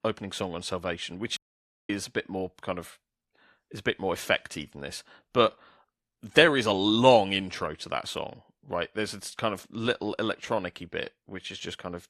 opening song on salvation, which is a bit more kind of is a bit more effective than this, but there is a long intro to that song right there's this kind of little electronicy bit which is just kind of